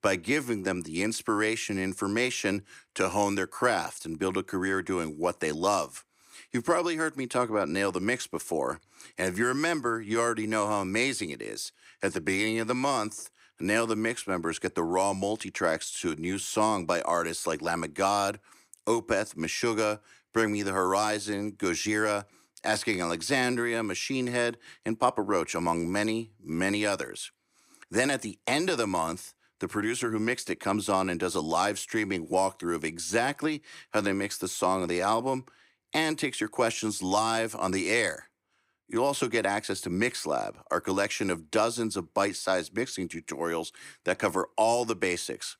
by giving them the inspiration and information to hone their craft and build a career doing what they love. You've probably heard me talk about Nail the Mix before. And if you're a member, you already know how amazing it is. At the beginning of the month, Nail the Mix members get the raw multi tracks to a new song by artists like Lamb of God opeth meshuggah bring me the horizon gojira asking alexandria machine head and papa roach among many many others then at the end of the month the producer who mixed it comes on and does a live streaming walkthrough of exactly how they mix the song of the album and takes your questions live on the air you'll also get access to mixlab our collection of dozens of bite-sized mixing tutorials that cover all the basics